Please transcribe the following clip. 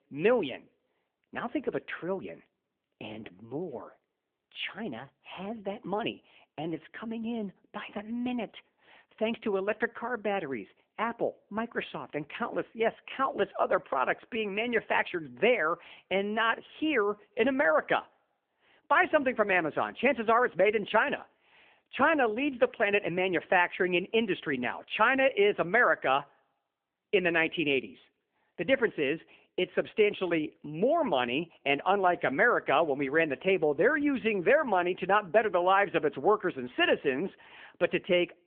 million now think of a trillion and more china has that money and it's coming in by the minute Thanks to electric car batteries, Apple, Microsoft, and countless, yes, countless other products being manufactured there and not here in America. Buy something from Amazon. Chances are it's made in China. China leads the planet in manufacturing and industry now. China is America in the 1980s. The difference is, it's substantially more money. And unlike America, when we ran the table, they're using their money to not better the lives of its workers and citizens, but to take